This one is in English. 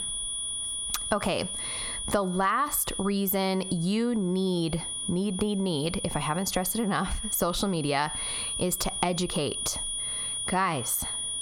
okay the last reason you need need need need if i haven't stressed it enough social media is to educate guys